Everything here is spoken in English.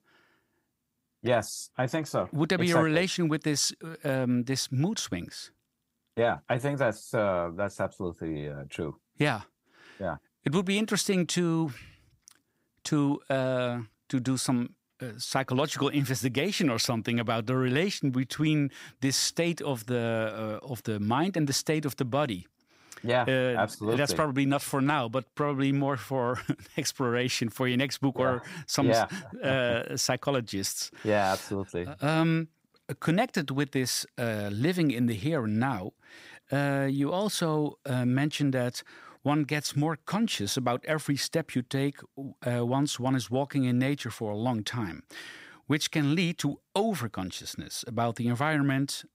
yes i think so would there be exactly. a relation with this, um, this mood swings yeah i think that's, uh, that's absolutely uh, true yeah. yeah it would be interesting to to, uh, to do some uh, psychological investigation or something about the relation between this state of the uh, of the mind and the state of the body yeah, uh, absolutely. That's probably not for now, but probably more for exploration for your next book yeah. or some yeah. S- uh, psychologists. Yeah, absolutely. Um, connected with this uh, living in the here and now, uh, you also uh, mentioned that one gets more conscious about every step you take uh, once one is walking in nature for a long time, which can lead to over consciousness about the environment,